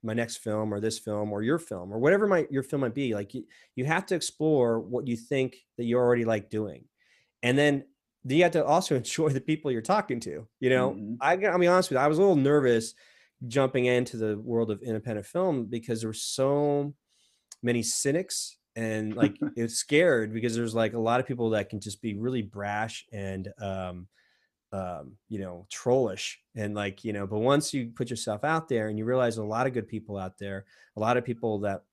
My next film, or this film, or your film, or whatever my, your film might be, like you, you have to explore what you think that you already like doing, and then, then you have to also enjoy the people you're talking to. You know, mm-hmm. i will be honest with you, I was a little nervous jumping into the world of independent film because there were so many cynics, and like it's scared because there's like a lot of people that can just be really brash and. um, um, you know, trollish and like you know, but once you put yourself out there and you realize a lot of good people out there, a lot of people that